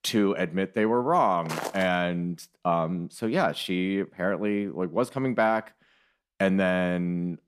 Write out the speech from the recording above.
to admit they were wrong and um so yeah she apparently like was coming back and then